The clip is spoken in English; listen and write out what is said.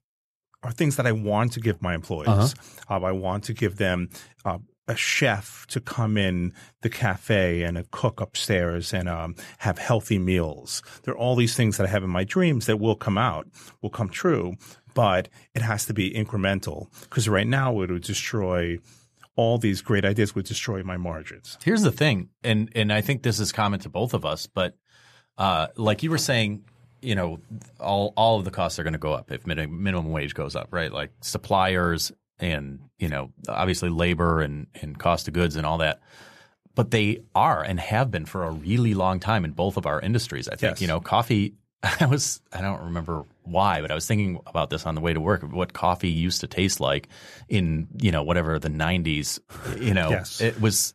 are things that I want to give my employees. Uh-huh. Uh, I want to give them. Uh, a chef to come in the cafe and a cook upstairs and um, have healthy meals. There are all these things that I have in my dreams that will come out, will come true, but it has to be incremental because right now it would destroy all these great ideas. Would destroy my margins. Here's the thing, and and I think this is common to both of us, but uh, like you were saying, you know, all all of the costs are going to go up if minimum wage goes up, right? Like suppliers and you know obviously labor and, and cost of goods and all that but they are and have been for a really long time in both of our industries I think yes. you know coffee I was I don't remember why but I was thinking about this on the way to work what coffee used to taste like in you know whatever the 90s you know yes. it was